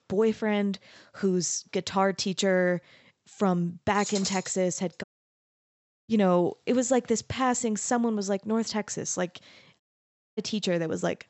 boyfriend whose guitar teacher from back in Texas had gone you know, it was like this passing someone was like North Texas, like a teacher that was like